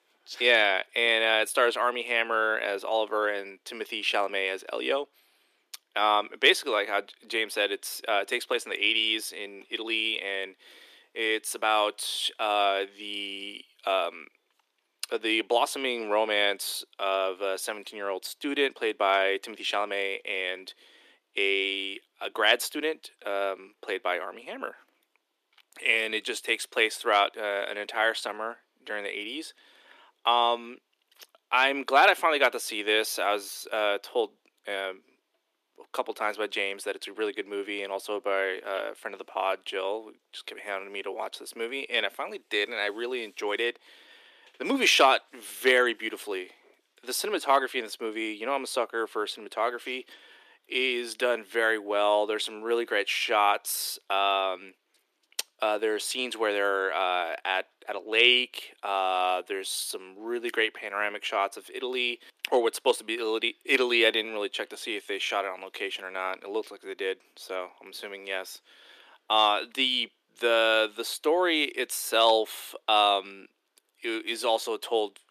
yeah. And uh, it stars Army Hammer as Oliver and Timothy Chalamet as Elio. Um, basically, like how James said, it's, uh, it takes place in the 80s in Italy, and it's about uh, the um, the blossoming romance of a 17 year old student played by Timothy Chalamet and a, a grad student um, played by Army Hammer. And it just takes place throughout uh, an entire summer during the 80s. Um, I'm glad I finally got to see this. I was uh, told. Um, a couple times by James that it's a really good movie, and also by uh, a friend of the pod Jill, who just kept handing to me to watch this movie, and I finally did, and I really enjoyed it. The movie shot very beautifully the cinematography in this movie, you know I'm a sucker for cinematography is done very well. there's some really great shots um uh, there are scenes where they're uh, at at a lake. Uh, there's some really great panoramic shots of Italy or what's supposed to be Italy Italy. I didn't really check to see if they shot it on location or not. It looks like they did. So I'm assuming yes. Uh, the the the story itself, um, is also told